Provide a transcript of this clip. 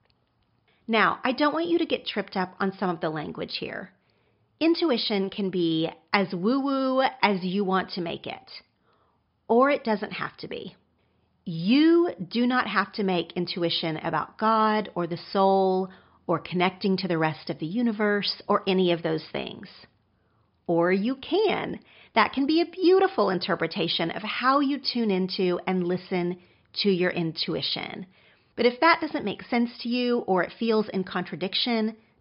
Now, I don't want you to get tripped up on some of the language here. Intuition can be as woo woo as you want to make it, or it doesn't have to be. You do not have to make intuition about God or the soul or connecting to the rest of the universe or any of those things. Or you can. That can be a beautiful interpretation of how you tune into and listen to your intuition. But if that doesn't make sense to you or it feels in contradiction